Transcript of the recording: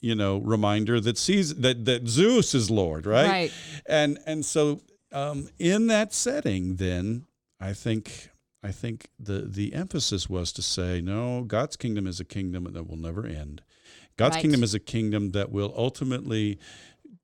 you know reminder that sees that that Zeus is Lord, right? right. And and so um, in that setting, then I think. I think the, the emphasis was to say, no, God's kingdom is a kingdom that will never end. God's right. kingdom is a kingdom that will ultimately